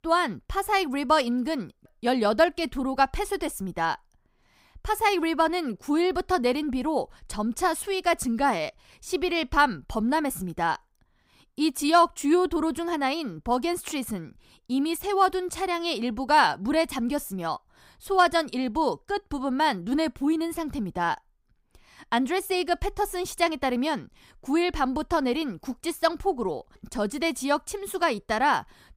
파사이 리버 인근 18개 도로가 폐쇄됐습니다. 파사이 리버는 9일부터 내린 비로 점차 수위가 증가해 11일 밤 범람했습니다. 이 지역 주요 도로 중 하나인 버겐 스트리트는 이미 세워둔 차량의 일부가 물에 잠겼으며 소화전 일부 끝 부분만 눈에 보이는 상태입니다. 안드레세이그 패터슨 시장에 따르면 9일 밤부터 내린 국지성 폭우로 저지대 지역 침수가 잇따라